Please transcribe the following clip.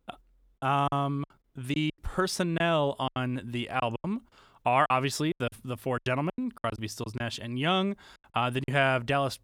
Uh, um, the personnel on the album. Are obviously the the four gentlemen Crosby, Stills, Nash and Young. Uh, then you have Dallas